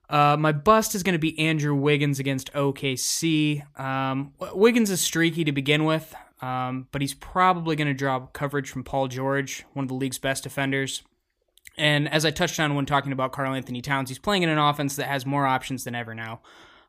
uh, my bust is going to be Andrew Wiggins against OKC. Um, w- Wiggins is streaky to begin with, um, but he's probably going to draw coverage from Paul George, one of the league's best defenders. And as I touched on when talking about Carl Anthony Towns, he's playing in an offense that has more options than ever now.